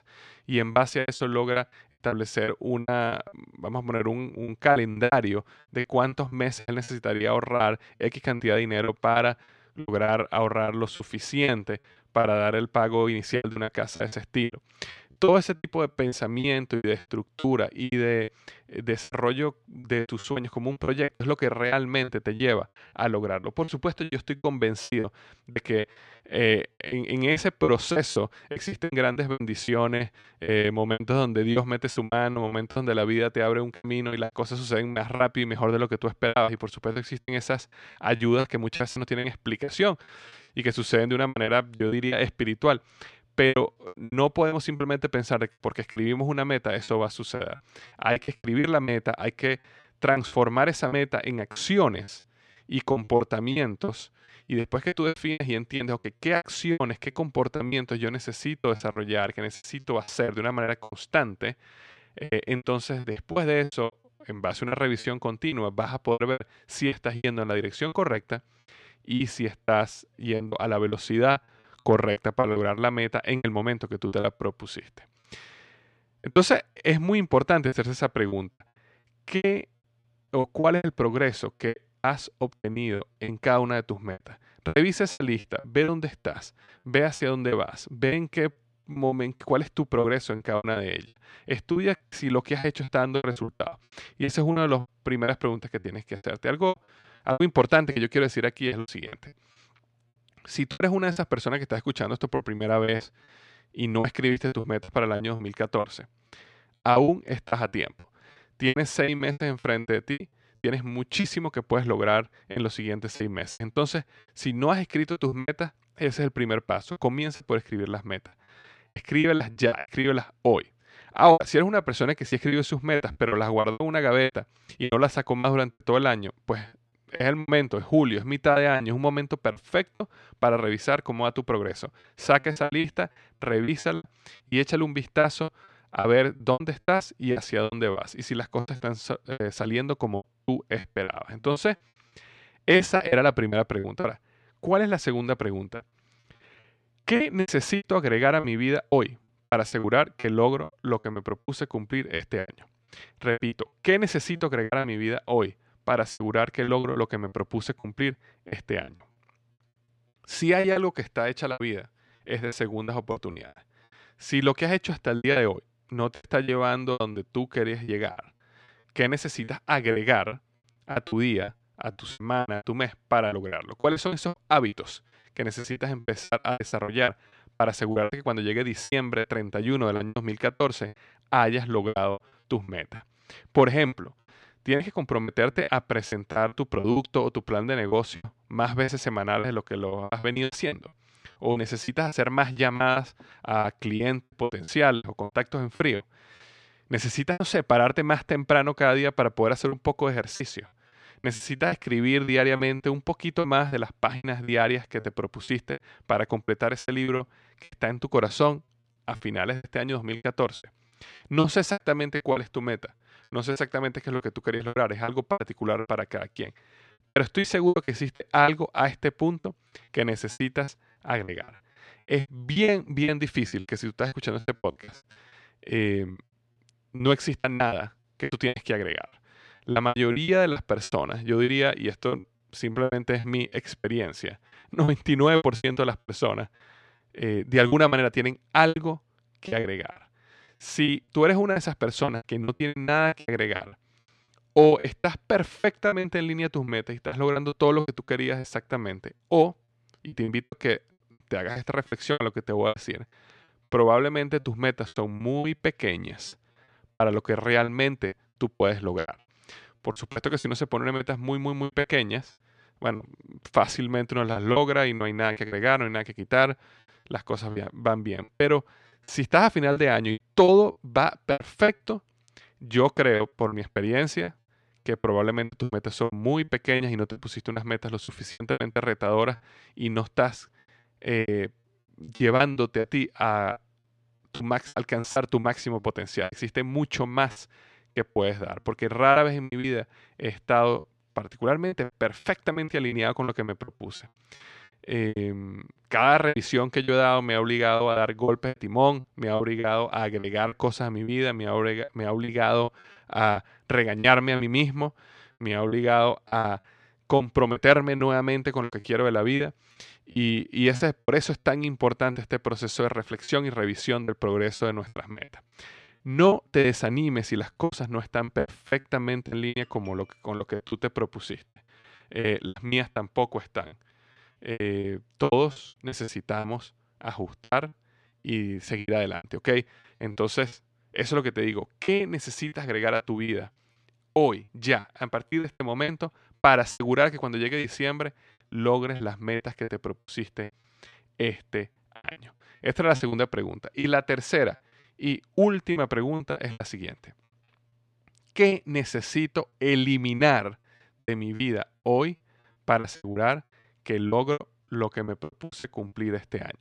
y en base a eso logra establecer una, vamos a poner un, un calendario de cuántos meses él necesitaría ahorrar X cantidad de dinero para lograr ahorrar lo suficiente para dar el pago inicial de una casa de ese estilo. Todo ese tipo de pensamiento y de estructura y de, de desarrollo de tus sueños como un proyecto es lo que realmente te lleva a lograrlo. Por supuesto, yo estoy convencido de que eh, en, en ese proceso existen grandes bendiciones, eh, momentos donde Dios mete su mano, momentos donde la vida te abre un camino y las cosas suceden más rápido y mejor de lo que tú esperabas. Y por supuesto, existen esas ayudas que muchas veces no tienen explicación y que suceden de una manera, yo diría, espiritual. Pero no podemos simplemente pensar que porque escribimos una meta eso va a suceder. Hay que escribir la meta, hay que transformar esa meta en acciones y comportamientos. Y después que tú defines y entiendes, ok, qué acciones, qué comportamientos yo necesito desarrollar, que necesito hacer de una manera constante, eh, entonces después de eso, en base a una revisión continua, vas a poder ver si estás yendo en la dirección correcta y si estás yendo a la velocidad correcta para lograr la meta en el momento que tú te la propusiste. Entonces es muy importante hacerse esa pregunta. ¿Qué o cuál es el progreso que has obtenido en cada una de tus metas? Revisa esa lista, ve dónde estás, ve hacia dónde vas, ve en qué momento, cuál es tu progreso en cada una de ellas. Estudia si lo que has hecho está dando resultado. Y esa es una de las primeras preguntas que tienes que hacerte. Algo, algo importante que yo quiero decir aquí es lo siguiente. Si tú eres una de esas personas que está escuchando esto por primera vez y no escribiste tus metas para el año 2014, aún estás a tiempo. Tienes seis meses enfrente de ti, tienes muchísimo que puedes lograr en los siguientes seis meses. Entonces, si no has escrito tus metas, ese es el primer paso. Comienza por escribir las metas. Escríbelas ya, escríbelas hoy. Ahora, si eres una persona que sí escribe sus metas, pero las guardó en una gaveta y no las sacó más durante todo el año, pues... Es el momento, es julio, es mitad de año, es un momento perfecto para revisar cómo va tu progreso. Saca esa lista, revísala y échale un vistazo a ver dónde estás y hacia dónde vas y si las cosas están saliendo como tú esperabas. Entonces, esa era la primera pregunta. Ahora, ¿cuál es la segunda pregunta? ¿Qué necesito agregar a mi vida hoy para asegurar que logro lo que me propuse cumplir este año? Repito, ¿qué necesito agregar a mi vida hoy? para asegurar que logro lo que me propuse cumplir este año. Si hay algo que está hecha la vida, es de segundas oportunidades. Si lo que has hecho hasta el día de hoy no te está llevando a donde tú querías llegar, ¿qué necesitas agregar a tu día, a tu semana, a tu mes para lograrlo? ¿Cuáles son esos hábitos que necesitas empezar a desarrollar para asegurarte que cuando llegue diciembre 31 del año 2014 hayas logrado tus metas? Por ejemplo, Tienes que comprometerte a presentar tu producto o tu plan de negocio más veces semanales de lo que lo has venido haciendo. O necesitas hacer más llamadas a clientes potenciales o contactos en frío. Necesitas, no sé, pararte más temprano cada día para poder hacer un poco de ejercicio. Necesitas escribir diariamente un poquito más de las páginas diarias que te propusiste para completar ese libro que está en tu corazón a finales de este año 2014. No sé exactamente cuál es tu meta. No sé exactamente qué es lo que tú querías lograr. Es algo particular para cada quien. Pero estoy seguro que existe algo a este punto que necesitas agregar. Es bien, bien difícil que si tú estás escuchando este podcast eh, no exista nada que tú tienes que agregar. La mayoría de las personas, yo diría, y esto simplemente es mi experiencia, 99% de las personas eh, de alguna manera tienen algo que agregar. Si tú eres una de esas personas que no tienen nada que agregar, o estás perfectamente en línea a tus metas y estás logrando todo lo que tú querías exactamente, o, y te invito a que te hagas esta reflexión a lo que te voy a decir, probablemente tus metas son muy pequeñas para lo que realmente tú puedes lograr. Por supuesto que si uno se pone en metas muy, muy, muy pequeñas, bueno, fácilmente uno las logra y no hay nada que agregar, no hay nada que quitar, las cosas van bien, pero... Si estás a final de año y todo va perfecto, yo creo por mi experiencia que probablemente tus metas son muy pequeñas y no te pusiste unas metas lo suficientemente retadoras y no estás eh, llevándote a ti a tu max- alcanzar tu máximo potencial. Existe mucho más que puedes dar, porque rara vez en mi vida he estado particularmente perfectamente alineado con lo que me propuse. Cada revisión que yo he dado me ha obligado a dar golpes de timón, me ha obligado a agregar cosas a mi vida, me ha obligado a regañarme a mí mismo, me ha obligado a comprometerme nuevamente con lo que quiero de la vida y, y es por eso es tan importante este proceso de reflexión y revisión del progreso de nuestras metas. No te desanimes si las cosas no están perfectamente en línea como lo que, con lo que tú te propusiste. Eh, las mías tampoco están. Eh, todos necesitamos ajustar y seguir adelante, ¿ok? Entonces eso es lo que te digo. ¿Qué necesitas agregar a tu vida hoy, ya, a partir de este momento, para asegurar que cuando llegue diciembre logres las metas que te propusiste este año? Esta es la segunda pregunta y la tercera y última pregunta es la siguiente. ¿Qué necesito eliminar de mi vida hoy para asegurar que logro lo que me propuse cumplir este